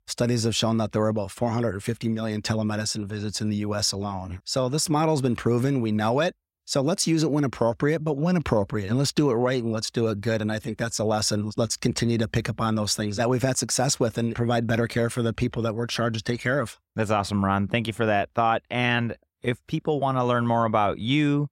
studies have shown that there were about 450 million telemedicine visits in the US alone. Mm-hmm. So, this model has been proven. We know it. So, let's use it when appropriate, but when appropriate, and let's do it right and let's do it good. And I think that's a lesson. Let's continue to pick up on those things that we've had success with and provide better care for the people that we're charged to take care of. That's awesome, Ron. Thank you for that thought. And if people want to learn more about you